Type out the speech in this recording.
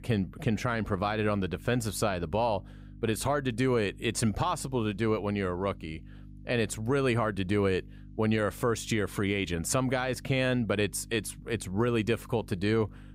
can can try and provide it on the defensive side of the ball. But it's hard to do it. It's impossible to do it when you're a rookie. And it's really hard to do it when you're a first year free agent. Some guys can, but it's it's it's really difficult to do